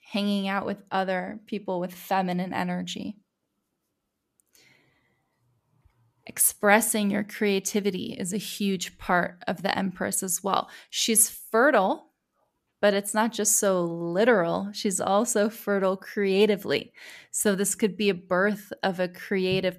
hanging out with other people with feminine energy. Expressing your creativity is a huge part of the Empress as well. She's fertile, but it's not just so literal. She's also fertile creatively. So, this could be a birth of a